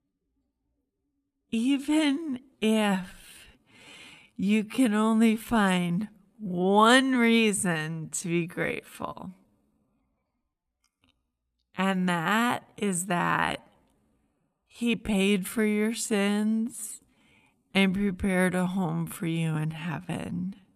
even if you can only find one reason to be grateful. And that is that He paid for your sins and prepared a home for you in heaven.